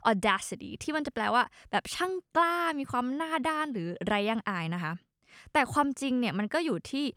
audacity ที่มันจะแปลว่าแบบช่างกล้ามีความหน้าด้านหรือไรอยังอายนะคะแต่ความจริงเนี่ยมันก็อยู่ที